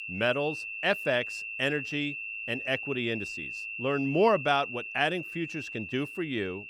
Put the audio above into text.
metals fx energy and equity indices learn more about what adding futures can do for you